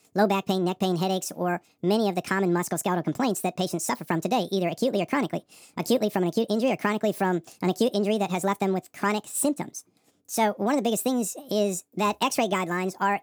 low back pain, neck pain, headaches, or Many of the common musculoskeletal complaints that patients suffer from today, either acutely or chronically, acutely from an acute injury or chronically from an acute injury that has left them with chronic symptoms. So, one of the biggest things is that x ray guidelines are